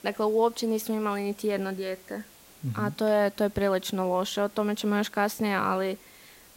Dakle, uopće nismo imali niti jedno dijete uh-huh. A to je, to je prilično loše. O tome ćemo još kasnije, ali